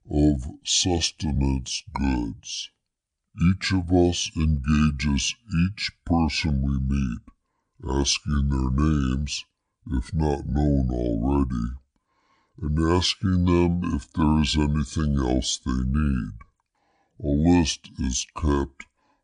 of sustenance goods. each of us engages each person we meet, asking their names, If not known already, and asking them if there is anything else they need. A list is kept